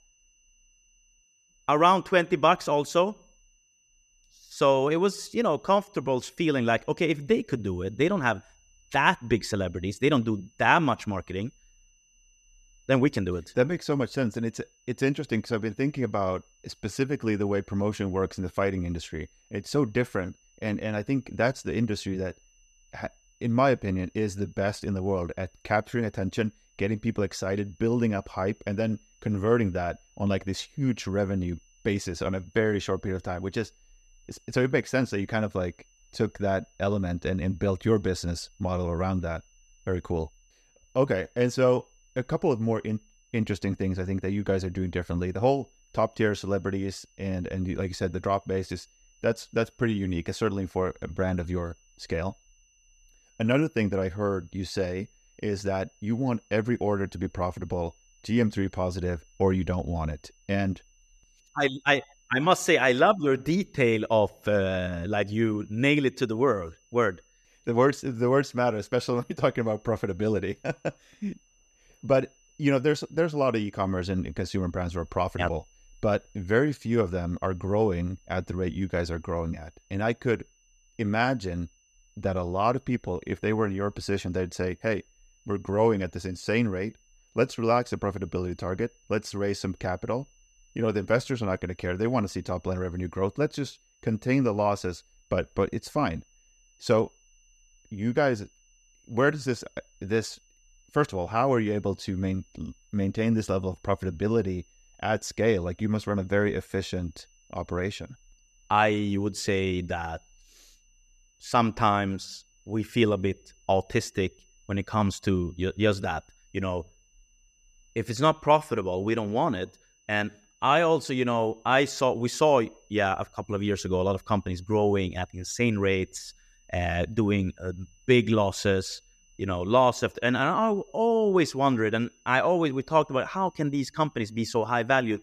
around 20 bucks also so it was you know comfortable feeling like okay if they could do it they don't have that big celebrities they don't do that much marketing then we can do it. That makes so much sense. And it's it's interesting because I've been thinking about specifically the way promotion works in the fighting industry. It's so different. And and I think that's the industry that, in my opinion, is the best in the world at capturing attention, getting people excited, building up hype, and then converting that on like this huge revenue basis on a very short period of time, which is so it makes sense that you kind of like took that element and, and built your business model around that. Very cool. Okay. And so, a couple of more in- interesting things i think that you guys are doing differently the whole top tier celebrities and, and like you said the drop base that's that's pretty unique uh, certainly for a brand of your scale another thing that i heard you say is that you want every order to be profitable gm3 positive or you don't want it and i, I, I must say i love your detail of uh, like you nail it to the world word the words the words matter especially when you're talking about profitability but you know there's there's a lot of e-commerce and, and consumer brands that are profitable yep. but very few of them are growing at the rate you guys are growing at and i could imagine that a lot of people if they were in your position they'd say hey we're growing at this insane rate let's relax the profitability target let's raise some capital you know the investors are not going to care they want to see top line revenue growth let's just contain the losses but but it's fine so you guys where does this this First of all, how are you able to maintain this level of profitability at scale? Like, you must run a very efficient operation. I would say that sometimes we feel a bit autistic when it comes to just that. You know, if it's not profitable, we don't want it. And I also, you know, I saw, we saw, yeah, a couple of years ago, a lot of companies growing at insane rates, uh, doing uh, big losses. You know, loss, and and I always wondered, and I always we talked about how can these companies be so high valued?